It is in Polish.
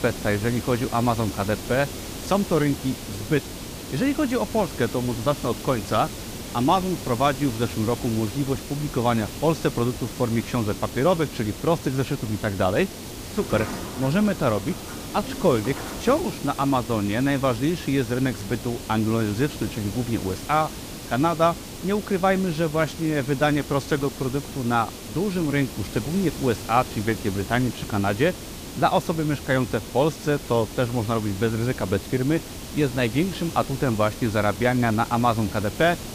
jeżeli chodzi o Amazon KDP, są to rynki zbytu. Jeżeli chodzi o Polskę, to może zacznę od końca. Amazon wprowadził w zeszłym roku możliwość publikowania w Polsce produktów w formie książek papierowych, czyli prostych zeszytów itd. Super, możemy to robić, aczkolwiek wciąż na Amazonie najważniejszy jest rynek zbytu anglojęzyczny, czyli głównie USA, Kanada. Nie ukrywajmy, że właśnie wydanie prostego produktu na dużym rynku, szczególnie w USA, czy Wielkiej Brytanii, czy Kanadzie, dla osoby mieszkające w Polsce, co też można robić bez ryzyka, bez firmy, jest największym atutem właśnie zarabiania na Amazon KDP.